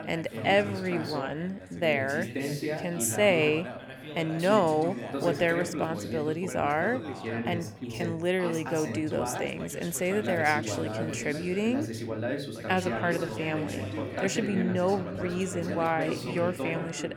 and everyone there can say and know what their responsibilities are and can literally go do those things and say that they're actually contributing as a part of the family. There should be no reason why your family should